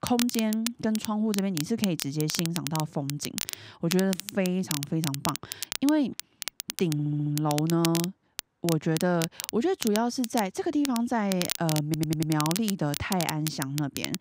空间跟窗户这边你是可以直接欣赏到风景，我觉得非常非常棒，因为顶楼呢。我觉得，我觉得主要是在这个地方，在呃苗栗的泰安乡那边，